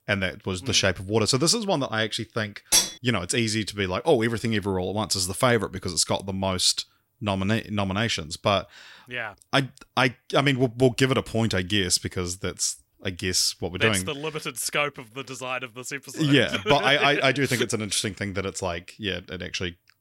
and that was mm. The Shape of Water. So this is one that I actually think you know it's easy to be like, oh, everything ever all at once is the favorite because it's got the most nominations, but yeah, I, I, I mean, we'll, we'll give it a point, I guess, because that's, I guess, what we're that's doing. The limited scope of the design of this episode, yeah. But I, I, I do think it's an interesting thing that it's like, yeah, it actually